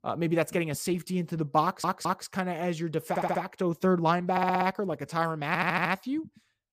Uh, maybe that's getting a safety into the box kind of as your de facto third linebacker like a Tyron Matthew.